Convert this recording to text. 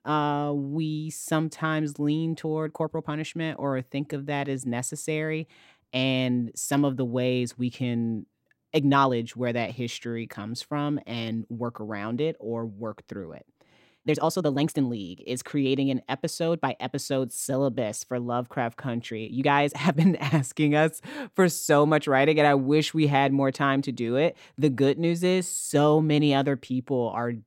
we sometimes lean toward corporal punishment or think of that as necessary, and some of the ways we can acknowledge where that history comes from and work around it or work through it. There's also the Langston League is creating an episode by episode syllabus for Lovecraft Country. You guys have been asking us for so much writing, and I wish we had more time to do it. The good news is, so many other people are